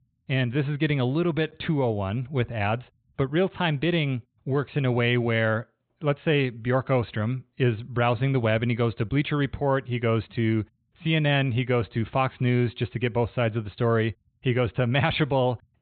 And this is getting a little bit 201 with ads, but real time bidding works in a way where, let's say, Björk Ostrom is browsing the web and he goes to Bleacher Report, he goes to CNN, he goes to Fox News just to get both sides of the story. He goes to Mashable,